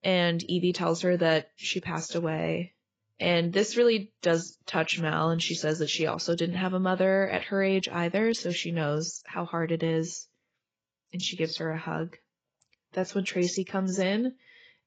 And Evie tells her that she passed away. And this really does touch Mel. And she says that she also didn't have a mother at her age either. So she knows how hard it is. And she gives her a hug. That's when Tracy comes in